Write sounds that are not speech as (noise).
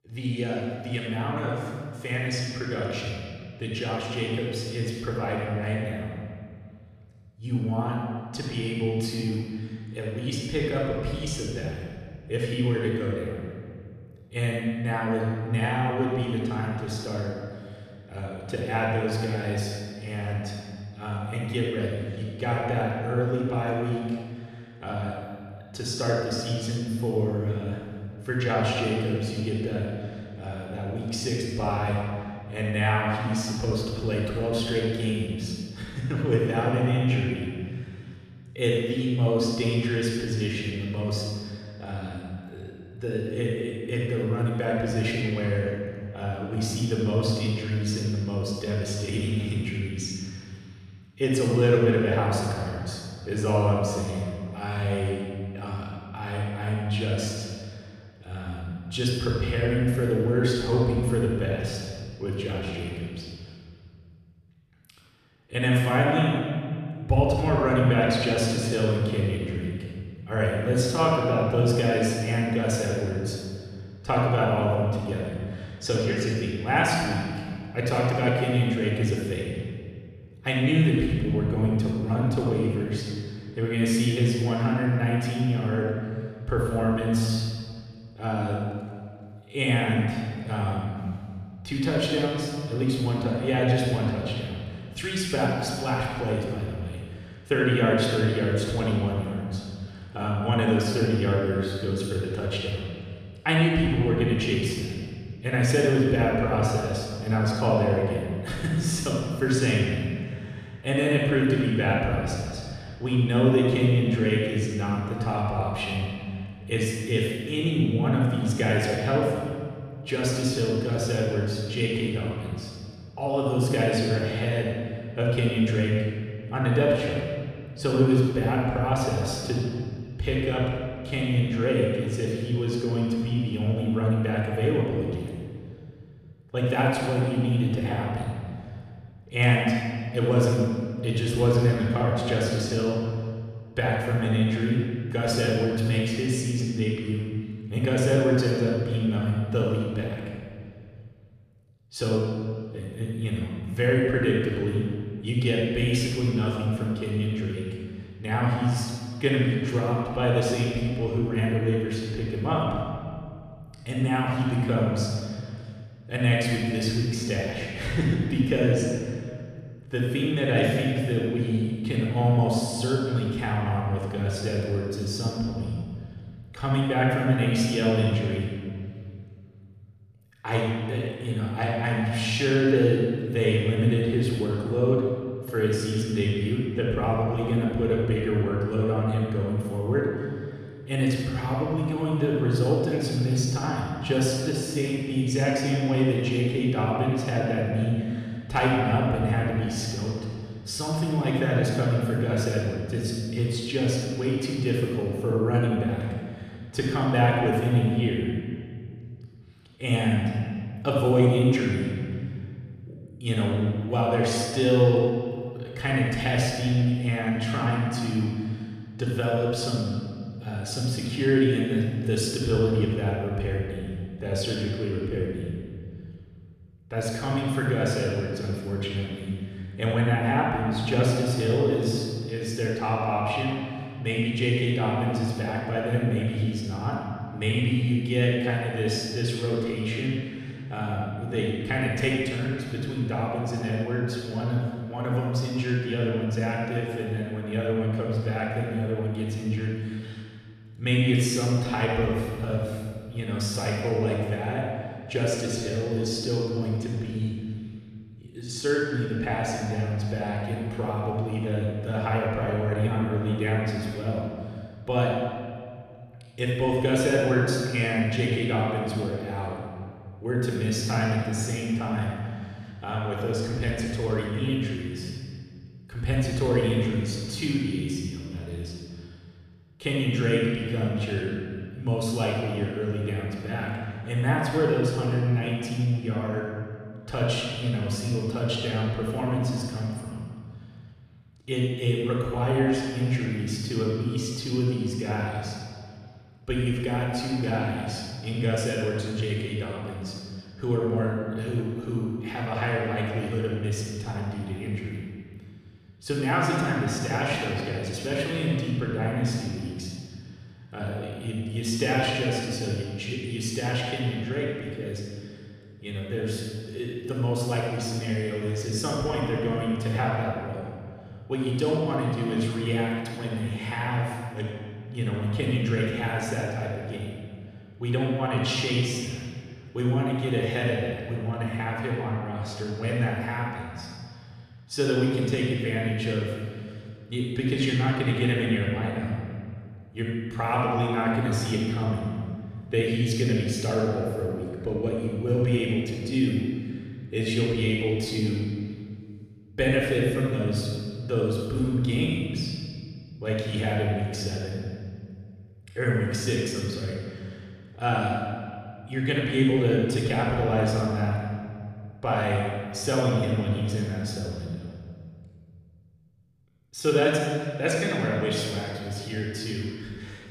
the uh, the amount of fantasy production that Josh Jacobs is providing right now, you want to be able to at least pick up a piece of that if he were to go down. And now, now would be the time to start uh, to add those guys and um, and get ready. You got that early bye week uh, to start the season for uh, for Josh Jacobs. You get that uh, that week six bye, and now he's supposed to play twelve straight games (laughs) without an injury at the most dangerous position, the most. Uh, the it, it, the running back position where uh, we see the most injuries and the most devastating injuries it's a little bit of a house of cards is all i'm saying i uh, i i'm just um uh, just preparing for the worst hoping for the best with josh jacobs and then finally baltimore running backs justice hill and kenyon drake all right, let's talk about those guys and Gus Edwards. Talk about all of them together. So here's the thing. Last week, I talked about Kenyon Drake as a fade. I knew that people were going to run to waivers. They were going to see his 119 yard performance uh, and um, two touchdowns, at least one touchdown. Yeah, just one touchdown. Three spa- splash plays, by the way 30 yards, 30 yards, 21 yards. Um, one of those thirty yarders goes for the touchdown. I knew people were going to chase that, and I said it was bad process, and I was called arrogant, (laughs) so, for saying that. And then it proved to be bad process. We know that Kenyon Drake is not the top option. Is if any one of these guys are healthy, Justice Hill, Gus Edwards, J.K. Dobbins, all of those guys are ahead of Kenyon Drake on the depth chart. So it was bad process to pick up Kenyon Drake as if he was going to be the only running back available again. Like that's what you needed to happen. And it wasn't it just wasn't in the cards. Justice Hill back from an injury. Gus Edwards makes his season debut and Gus Edwards ends up being the the lead back. So you know, very predictably you get basically nothing from Kenyon Drake. Now he's Going to be dropped by the same people who ran to waivers to pick him up, and now he becomes a next week, this week stash (laughs) because the thing that I think that we can almost certainly count on with Gus Edwards at some point coming back from an ACL injury, I uh, you know I, I'm sure that they limited his workload for his season debut they're probably going to put a bigger workload on him going forward and it's probably going to result in some missed time just the same the exact same way that JK Dobbins had that knee tighten up and had to be scoped something like that is coming for Gus Edwards it's it's just way too difficult for a running back to come back within a year and avoid injury you know while they're still kind of testing and trying to develop some uh, some security in the, the stability of that repaired knee, that surgically repaired knee. That's coming for Gus Edwards, unfortunately. And when that happens, Justice Hill is is their top option. Maybe J.K. Dobbins is back by then. Maybe he's not. Maybe you get kind of this this rotation um, they kind of take turns between Dobbins and Edwards. one of one of them's injured, the other one's active and then when the other one comes back then the other one gets injured. Maybe it's some type of, of you know cycle like that. Justice Hill is still going to be certainly the passing downs back and probably the, the higher priority on early downs as well. But if both Gus Edwards and JK Dobbins were out, we're to miss time at the same time um, with those compensatory knee injuries, compensatory injuries to the ACL, that is. Kenyon Drake becomes your most likely your early downs back. And that's where those 119 yard touch, you know, single touchdown performances come from. It, it requires injuries to at least two of these guys. But you've got two guys in Gus Edwards and J.K. Dobbins who are more who who have a higher likelihood of missing time due to injury. So now's the time to stash those guys, especially in deeper dynasty leagues. Uh, you, you stash Justice Hill. You you stash Kenyon Drake because you know there's it, the most likely scenario is at some point they're going to have that role. What you don't want to do is react when they have a you know when kenyon drake has that type of game we don't want to chase that we want to get ahead of that we want to have him on roster when that happens so that we can take advantage of because you're not going to get him in your lineup you're probably not going to see it coming that he's going to be startable for a week but what you will be able to do is you'll be able to benefit from those those boom games like he had in week 7 or in week six, I'm sorry, uh, you're going to be able to, to capitalize on that by selling him when he's in that sell window. So that's that's kind of where I wish Swags was here too,